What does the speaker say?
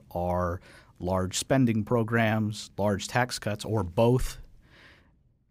are large spending programs large tax cuts or both